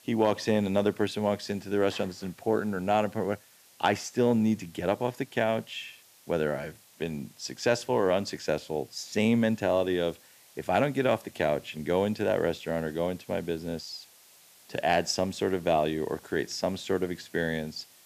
he walks in another person walks into the restaurant that's important or not important i still need to get up off the couch whether i've been successful or unsuccessful same mentality of if i don't get off the couch and go into that restaurant or go into my business to add some sort of value or create some sort of experience